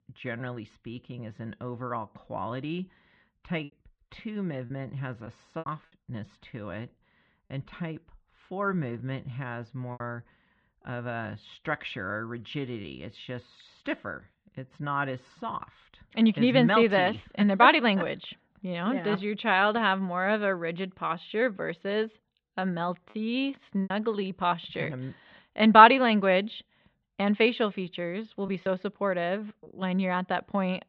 generally speaking as an overall quality type 2 movement has a softness to it and type 4 movement has more of a structure or rigidity it's just stiffer it's not as soft and you can even melty. see this in their body language you know yeah. does your child have more of a rigid posture versus a melty snuggly posture and, m- and body language and facial features will be so supportive when you're at that point